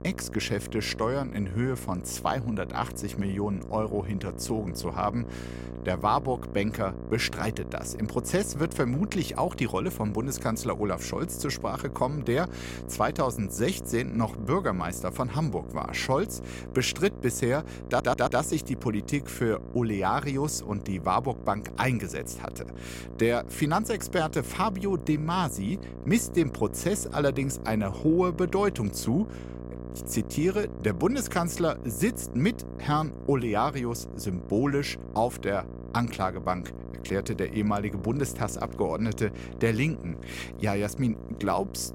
Steuern in Höhe von 280 Millionen Euro hinterzogen zu haben. Der Warburg-Banker bestreitet das. Im Prozess wird vermutlich auch die Rolle von Bundeskanzler Olaf Scholz zur Sprache kommen, der 2016 noch Bürgermeister von Hamburg war. Scholz bestritt bisher, dass sich die Politik für Olearius und die Warburg-Bank eingesetzt hatte. Der Finanzexperte Fabio De Masi misst dem Prozess allerdings eine hohe Bedeutung zu. Ich zitiere, der Bundeskanzler sitzt mit Herrn Olearius symbolisch auf der Anklagebank, erklärte der ehemalige Bundestagsabgeordnete der Linken. Ja, Jasmin, glaubst